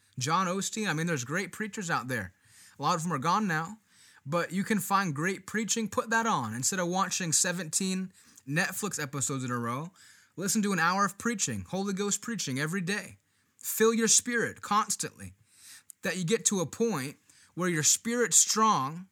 John Osteen. I mean, there's great preachers out there. A lot of them are gone now, but you can find great preaching. Put that on instead of watching 17 Netflix episodes in a row. Listen to an hour of preaching, Holy Ghost preaching every day. Fill your spirit constantly. That you get to a point where your spirit's strong